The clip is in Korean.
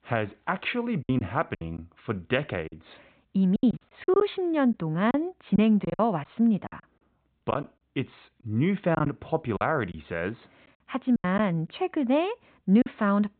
Has actually been happening for decades. 이미 수십 년 동안 진행되어 왔습니다. But its newfound popularity says. 하지만 최근에 newfound